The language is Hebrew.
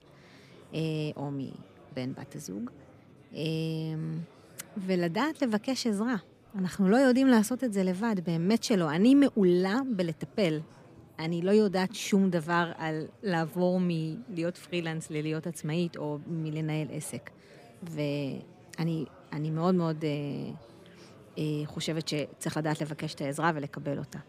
אה, או מבן בת הזוג. אה, ולדעת לבקש עזרה. אנחנו לא יודעים לעשות את זה לבד, באמת שלא. אני מעולה בלטפל. אני לא יודעת שום דבר על לעבור מלהיות פרילנס ללהיות עצמאית או מלנהל עסק. Mm-hmm. ואני מאוד מאוד אה, אה, חושבת שצריך לדעת לבקש את העזרה ולקבל אותה.